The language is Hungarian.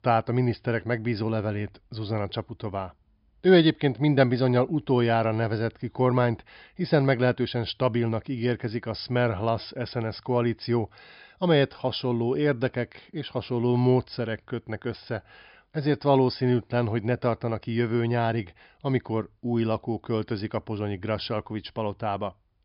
a miniszterek megbízó levelét Zuzana Csaputová. Ő egyébként minden bizonyal utoljára nevezett ki kormányt, hiszen meglehetősen stabilnak ígérkezik a Smerhlas SNS koalíció, amelyet hasonló érdekek és hasonló módszerek kötnek össze, ezért valószínűtlen, hogy ne tartanak ki jövő nyárig, amikor új lakó költözik a pozsonyi Grassalkovics palotába.